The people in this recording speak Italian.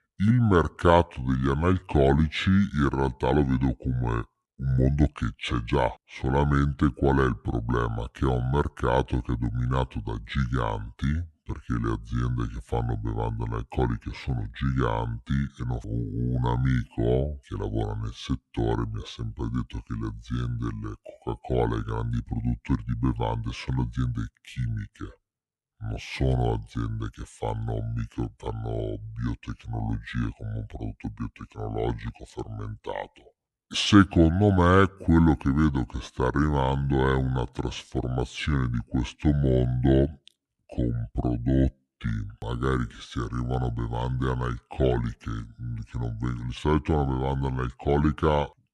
il mercato degli analcolici in realtà lo vedo come un mondo che c'è già solamente qual è il problema che è un mercato che è dominato da giganti perché le aziende che fanno bevande analcoliche sono giganti e non... un amico che lavora nel settore mi ha sempre detto che le aziende le Coca Cola i grandi produttori di bevande sono aziende chimiche non sono aziende che fanno, micro, fanno biotecnologie come un prodotto biotecnologico fermentato. Secondo me, quello che vedo che sta arrivando è una trasformazione di questo mondo con prodotti, magari che si arrivano a bevande analcoliche. Che non be- di è una bevanda analcolica,